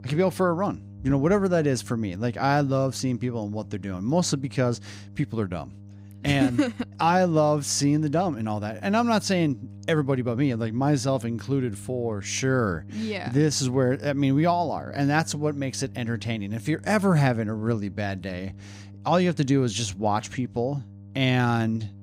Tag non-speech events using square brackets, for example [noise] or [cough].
I could be out for a run. You know, whatever that is for me. Like I love seeing people and what they're doing, mostly because people are dumb. [laughs] and i love seeing the dumb and all that and i'm not saying everybody but me like myself included for sure yeah this is where i mean we all are and that's what makes it entertaining if you're ever having a really bad day all you have to do is just watch people and